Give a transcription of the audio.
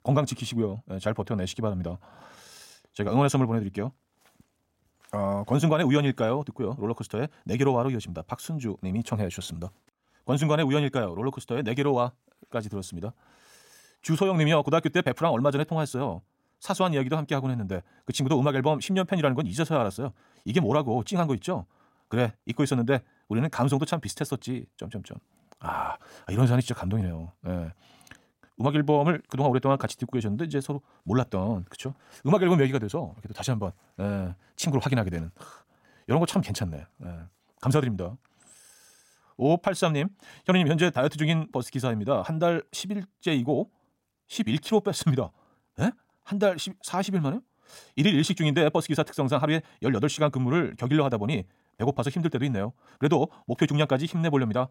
건강 지키시고요 에, 잘 버텨내시기 바랍니다 저희가 응원의 선물 보내드릴게요 어, 권순관의 우연일까요? 듣고요. 롤러코스터의 내게로와로 네 이어집니다. 박순주 님이 청해 주셨습니다. 권순관의 우연일까요? 롤러코스터의 내게로와까지 네 들었습니다. 주소영 님이요. 고등학교 때 배프랑 얼마 전에 통화했어요. 사소한 이야기도 함께 하곤 했는데 그 친구도 음악 앨범 10년 편이라는 건 잊어서야 알았어요. 이게 뭐라고 찡한 거 있죠? 그래, 잊고 있었는데 우리는 감성도 참 비슷했었지. 점점점. 아 이런 사람이 진짜 감동이네요. 에. 음악 앨범을 그동안 오랫동안 같이 듣고 계셨는데 이제 서로 몰랐던 그렇죠 음악 앨범 매기가 돼서 이렇게 또 다시 한번 에. 친구를 확인하게 되는 이런 거참 괜찮네. 에. 감사드립니다. 583님. 현우님 현재 다이어트 중인 버스 기사입니다. 한달 11일 11kg 뺐습니다 한달 40일 만에? 일일 일식 중인데 버스기사 특성상 하루에 18시간 근무를 격일로 하다보니 배고파서 힘들 때도 있네요 그래도 목표 중량까지 힘내보렵니다